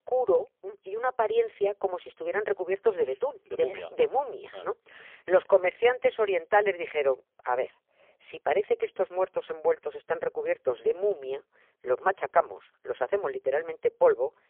y una apariencia como si estuvieran recubiertos de betún, mm, de, de mumia. Mu- de mumia vale. ¿no? Los comerciantes orientales dijeron, a ver. Si parece que estos muertos envueltos están recubiertos de mumia, los machacamos, los hacemos literalmente polvo